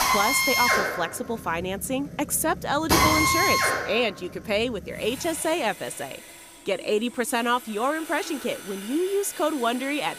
Plus, they offer flexible financing, accept eligible insurance, and you can pay with your HSA FSA. Get 80% off your impression kit when you use code Wondery at